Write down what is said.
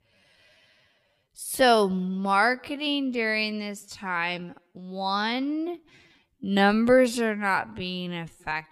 So, marketing during this time, one, numbers are not being